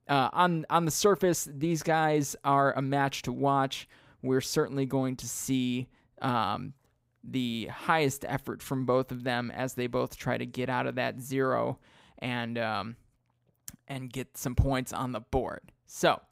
on on the surface, these guys are a match to watch. We're certainly going to see um, the highest effort from both of them as they both try to get out of that zero and. Um, and get some points on the board. So,